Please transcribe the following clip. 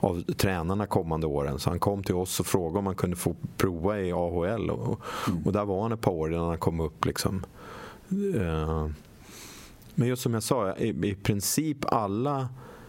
Av tränarna kommande åren. Så han kom till oss och frågade om man kunde få prova i AHL. Och, och, mm. och där var han ett par år innan han kom upp. Liksom. Uh, men just som jag sa, i, i princip alla